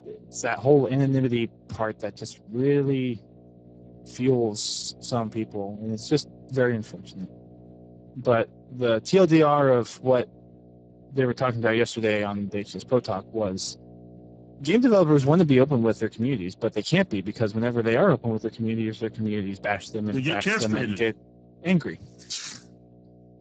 it's that whole anonymity part that just really fuels some people and it's just very unfortunate. but the tldr of what they were talking about yesterday on the hds pro talk was game developers want to be open with their communities but they can't be because whenever they are open with their communities, their communities bash them and trash castrated. them and get angry.